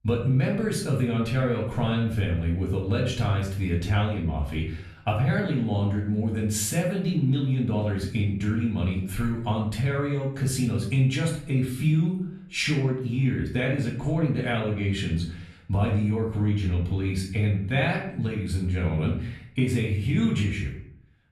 But members of the Ontario crime family with alleged ties to the Italian mafia apparently laundered more than 70 million dollars in dirty money through Ontario casinos in just a few short years that is according to allegations by the York Regional Police and that ladies and gentlemen is a huge issue